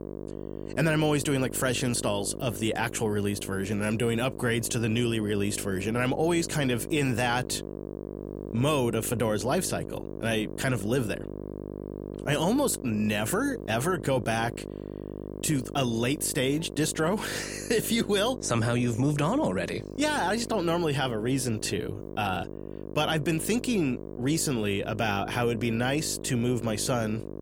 And then I'm always doing like fresh installs of the actual released version and I'm doing upgrades to the newly released version. And I'm always kind of in that mode of Fedora's life cycle and I kind of live there. I almost never, ever go back. To a late stage distro, if you will. Somehow you've moved on already. Yeah, I just don't normally have a reason to. Uh, but I've been thinking recently about how it'd be nice to move my son